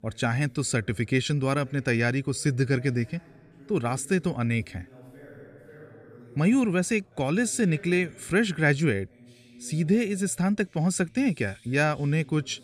और चाहें तो सर्टिफिकेशन द्वारा अपनी तैयारी को सिद्ध करके देखें तो रास्ते तो अनेक हैं मयूर वैसे कॉलेज से निकले फ्रेश ग्रेजुएट सीधे इस, इस स्थान तक पहुंच सकते हैं क्या या उन्हें कुछ